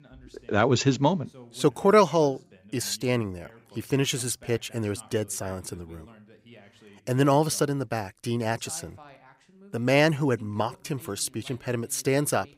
that was his moment. So Cordell Hull is standing there. He finishes his pitch, and there's dead silence in the room. And then all of a sudden, in the back, Dean Atchison, the man who had mocked him for a speech impediment, stands up.